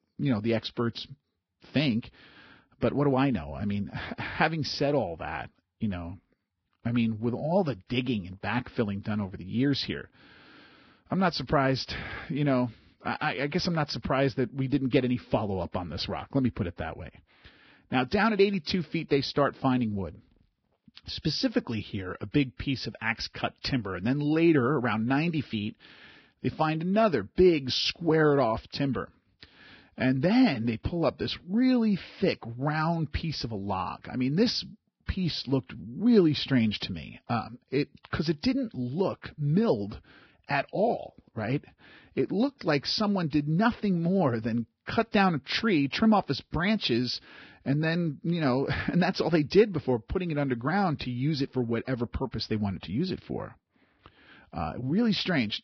you know the experts think. But what do I know? I mean, having said all that, you know. I mean, with all the digging and backfilling done over the years here, I'm not surprised. You know, I, I guess I'm not surprised that we didn't get any follow up on this rock. Let me put it that way. Now, down at 82 feet, they start finding wood. Specifically, here, a big piece of axe cut timber. And then later, around 90 feet, they find another big squared off timber. And then they pull up this really thick, round piece of a log. I mean, this. Looked really strange to me. Um, it because it didn't look milled at all, right? It looked like someone did nothing more than cut down a tree, trim off its branches, and then you know, and that's all they did before putting it underground to use it for whatever purpose they wanted to use it for. Uh, really strange.